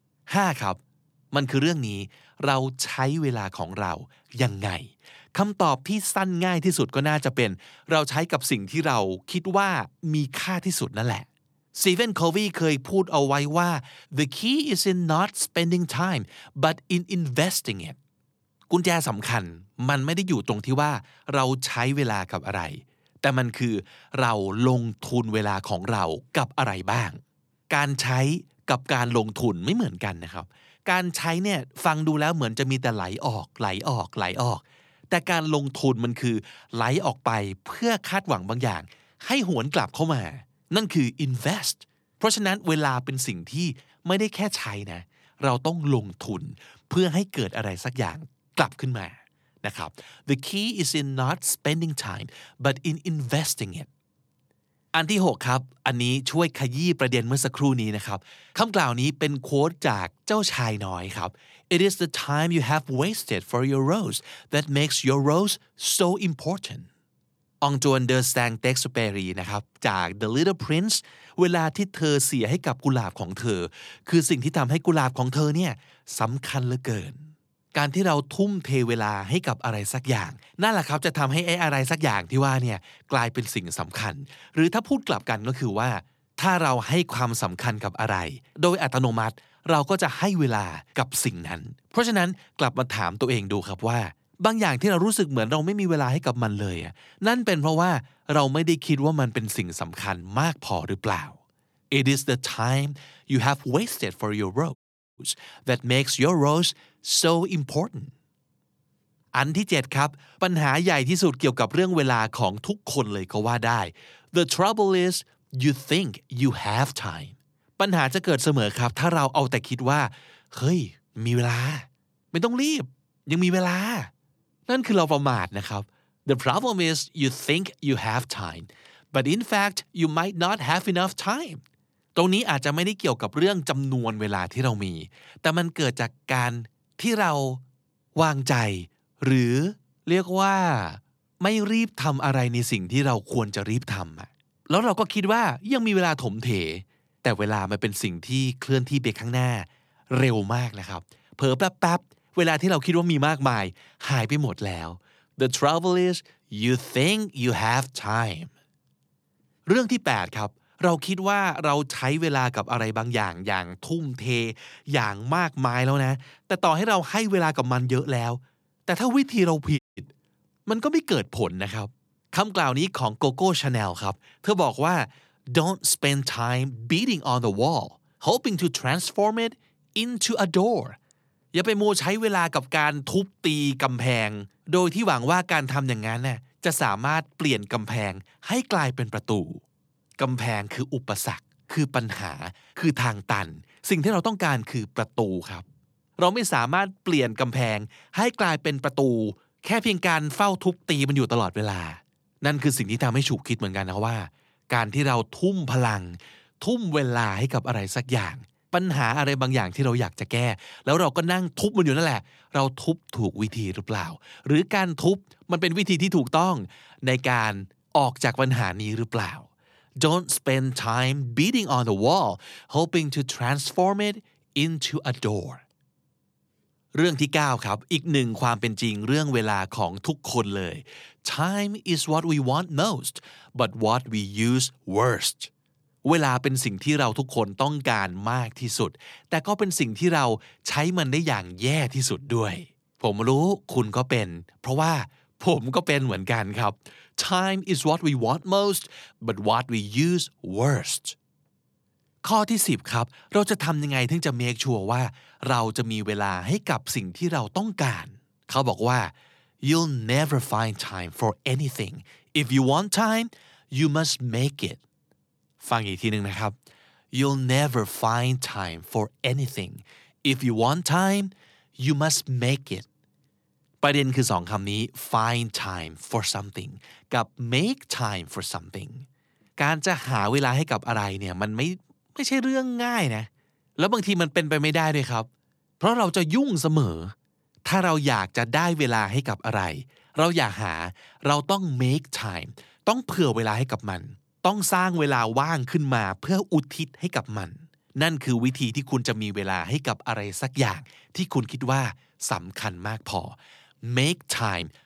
5ครับมันคือเรื่องนี้เราใช้เวลาของเรายังไงคำตอบที่สั้นง่ายที่สุดก็น่าจะเป็นเราใช้กับสิ่งที่เราคิดว่ามีค่าที่สุดนั่นแหละซีเวนนควีเคยพูดเอาไว้ว่า the key is in not spending time but in investing it กุญแจสำคัญมันไม่ได้อยู่ตรงที่ว่าเราใช้เวลากับอะไรแต่มันคือเราลงทุนเวลาของเรากับอะไรบ้างการใช้กับการลงทุนไม่เหมือนกันนะครับการใช้เนี่ยฟังดูแล้วเหมือนจะมีแต่ไหลออกไหลออกไหลออกแต่การลงทุนมันคือไหลออกไปเพื่อคาดหวังบางอย่างให้หวนกลับเข้ามานั่นคือ invest เพราะฉะนั้นเวลาเป็นสิ่งที่ไม่ได้แค่ใช้นะเราต้องลงทุนเพื่อให้เกิดอะไรสักอย่างกลับขึ้นมานะครับ the key is in not spending time but in investing it อันที่6ครับอันนี้ช่วยขยี้ประเด็นเมื่อสักครู่นี้นะครับคำกล่าวนี้เป็นโค้ดจากเจ้าชายน้อยครับ It is the time you have wasted for your rose that makes your rose so important. องจวนเดอนสงเต็กสเปรีนะครับจาก The Little Prince เวลาที่เธอเสียให้กับกุหลาบของเธอคือสิ่งที่ทำให้กุหลาบของเธอเนี่ยสำคัญเหลือเกินการที่เราทุ่มเทเวลาให้กับอะไรสักอย่างนั่นแหละครับจะทําให้ไอ้อะไรสักอย่างที่ว่าเนี่ยกลายเป็นสิ่งสําคัญหรือถ้าพูดกลับกันก็คือว่าถ้าเราให้ความสําคัญกับอะไรโดยอัตโนมัติเราก็จะให้เวลากับสิ่งนั้นเพราะฉะนั้นกลับมาถามตัวเองดูครับว่าบางอย่างที่เรารู้สึกเหมือนเราไม่มีเวลาให้กับมันเลยนั่นเป็นเพราะว่าเราไม่ได้คิดว่ามันเป็นสิ่งสําคัญมากพอหรือเปล่า It is the time you have wasted for your rose that makes your rose so important. อันที่จ็ดครับปัญหาใหญ่ที่สุดเกี่ยวกับเรื่องเวลาของทุกคนเลยก็ว่าได้ The trouble is you think you have time. ปัญหาจะเกิดเสมอครับถ้าเราเอาแต่คิดว่าเฮ้ยมีเวลาไม่ต้องรีบยังมีเวลานั่นคือเราประมาทนะครับ The problem is you think you have time, but in fact you might not have enough time. ตรงนี้อาจจะไม่ได้เกี่ยวกับเรื่องจำนวนเวลาที่เรามีแต่มันเกิดจากการที่เราวางใจหรือเรียกว่าไม่รีบทำอะไรในสิ่งที่เราควรจะรีบทำแล้วเราก็คิดว่ายังมีเวลาถมเถแต่เวลามเป็นสิ่งที่เคลื่อนที่ไปข้างหน้าเร็วมากนะครับเผล่แป๊บๆเวลาที่เราคิดว่ามีมากมายหายไปหมดแล้ว the trouble is you think you have time เรื่องที่8ครับเราคิดว่าเราใช้เวลากับอะไรบางอย่างอย่างทุ่มเทอย่างมากมายแล้วนะแต่ต่อให้เราให้เวลากับมันเยอะแล้วแต่ถ้าวิธีเราผิดมันก็ไม่เกิดผลนะครับคำกล่าวนี้ของกโก้ชาแนลครับเธอบอกว่า don't spend time beating on the wall hoping to transform it into a door อย่าไปมัวใช้เวลากับการทุบตีกำแพงโดยที่หวังว่าการทำอย่างนั้นนะ่จะสามารถเปลี่ยนกำแพงให้กลายเป็นประตูกำแพงคืออุปสรรคคือปัญหาคือทางตันสิ่งที่เราต้องการคือประตูครับเราไม่สามารถเปลี่ยนกำแพงให้กลายเป็นประตูแค่เพียงการเฝ้าทุบตีมันอยู่ตลอดเวลานั่นคือสิ่งที่ทำให้ฉุกคิดเหมือนกันนะว่าการที่เราทุ่มพลังทุ่มเวลาให้กับอะไรสักอย่างปัญหาอะไรบางอย่างที่เราอยากจะแก้แล้วเราก็นั่งทุบมันอยู่นั่นแหละเราทุบถูกวิธีหรือเปล่าหรือการทุบมันเป็นวิธีที่ถูกต้องในการออกจากปัญหานี้หรือเปล่า don't spend time beating on the wall hoping to transform it into a door เรื่องที่9ครับอีกหนึ่งความเป็นจริงเรื่องเวลาของทุกคนเลย time is what we want most but what we use worst เวลาเป็นสิ่งที่เราทุกคนต้องการมากที่สุดแต่ก็เป็นสิ่งที่เราใช้มันได้อย่างแย่ที่สุดด้วยผมรู้คุณก็เป็นเพราะว่าผมก็เป็นเหมือนกันครับ time is what we want most but what we use worst ข้อที่10ครับเราจะทำยังไงถึงจะเมคชั่ว์ว่าเราจะมีเวลาให้กับสิ่งที่เราต้องการเขาบอกว่า you'll never find time for anything if you want time you must make it ฟังอีกทีหนึ่งนะครับ you'll never find time for anything if you want time you must make it ประเด็นคือ2องคำนี้ find time for something กับ make time for something การจะหาเวลาให้กับอะไรเนี่ยมันไม่ไม่ใช่เรื่องง่ายนะแล้วบางทีมันเป็นไปไม่ได้ด้วยครับเพราะเราจะยุ่งเสมอถ้าเราอยากจะได้เวลาให้กับอะไรเราอยากหาเราต้อง make time ต้องเผื่อเวลาให้กับมันต้องสร้างเวลาว่างขึ้นมาเพื่ออุทิศให้กับมันนั่นคือวิธีที่คุณจะมีเวลาให้กับอะไรสักอย่างที่คุณคิดว่าสำคัญมากพอ make time